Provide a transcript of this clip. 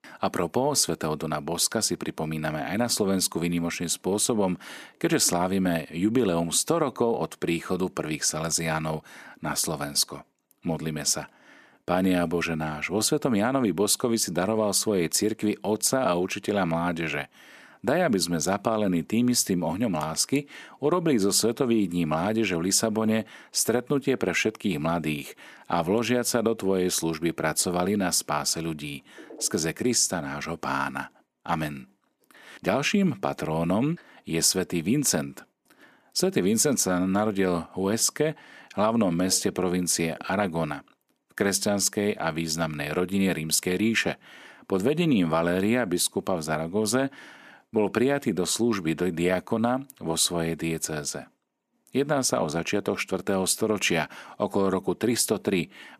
A pro po Dona Boska si pripomíname aj na Slovensku výnimočným spôsobom, keďže slávime jubileum 100 rokov od príchodu prvých Salesianov na Slovensko. Modlíme sa. Pania a Bože náš, vo svetom Jánovi Boskovi si daroval svojej cirkvi oca a učiteľa mládeže. Daj, aby sme zapálení tým istým ohňom lásky urobili zo Svetových dní mládeže v Lisabone stretnutie pre všetkých mladých a vložiať sa do Tvojej služby pracovali na spáse ľudí. Skrze Krista nášho pána. Amen. Ďalším patrónom je svätý Vincent. Svetý Vincent sa narodil v Hueske, hlavnom meste provincie Aragona, v kresťanskej a významnej rodine Rímskej ríše. Pod vedením Valéria, biskupa v Zaragoze, bol prijatý do služby do diakona vo svojej diecéze. Jedná sa o začiatok 4. storočia, okolo roku 303